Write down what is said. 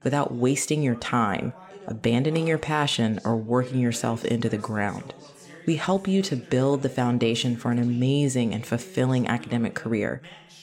without wasting your time. Abandoning your passion or working yourself into the ground. We help you to build the foundation for an amazing and fulfilling academic career,